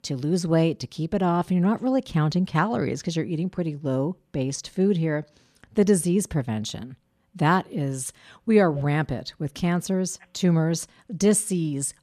to lose weight, to keep it off, and you're not really counting calories because you're eating pretty low based food here. The disease prevention. That is, we are rampant with cancers, tumors, disease